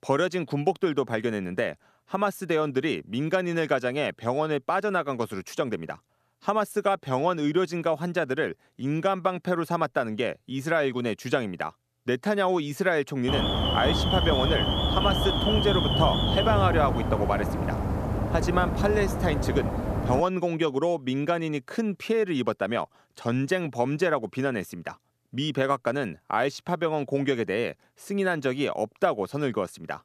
버려진 군복들도 발견했는데 하마스 대원들이 민간인을 가장해 병원을 빠져나간 것으로 추정됩니다. 하마스가 병원 의료진과 환자들을 인간방패로 삼았다는 게 이스라엘 군의 주장입니다. 네타냐오 이스라엘 총리는 알시파 병원을 하마스 통제로부터 해방하려 하고 있다고 말했습니다. 하지만 팔레스타인 측은 병원 공격으로 민간인이 큰 피해를 입었다며 전쟁 범죄라고 비난했습니다. 미 백악관은 r 시파병원 공격에 대해 승인한 적이 없다고 선을 그었습니다.